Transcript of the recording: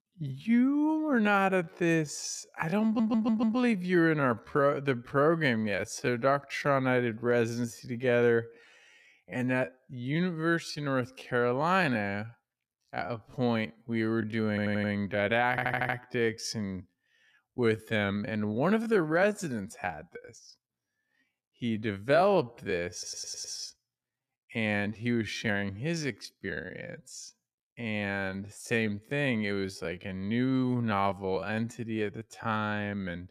you were not at this, I don't believe you're in our pro, the program yet. So, Dr. Sean and I did residency together. And at University of North Carolina, at a point, we were doing didactics and with them. And one of the residents had this. He developed this and he was sharing his experience. And same thing, it was like a new novel entity at the time. And